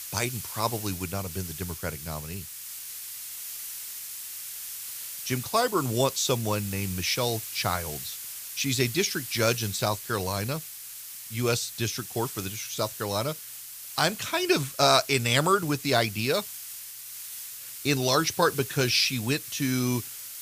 Biden probably would not have been the Democratic nominee. Jim Clyburn wants someone named Michelle Childs. She's a district judge in South Carolina, U.S. District Court for the District of South Carolina. I'm kind of uh, enamored with the idea in large part because she went to